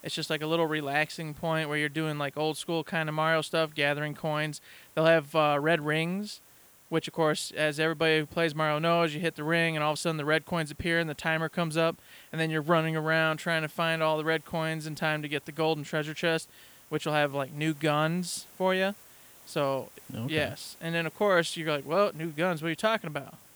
It's just like a little relaxing point where you're doing like old school kind of Mario stuff, gathering coins. They'll have uh, red rings, which, of course, as everybody who plays Mario knows, you hit the ring and all of a sudden the red coins appear and the timer comes up. And then you're running around trying to find all the red coins in time to get the golden treasure chest, which will have like new guns for you. So, okay. yes. And then, of course, you're like, well, new guns. What are you talking about?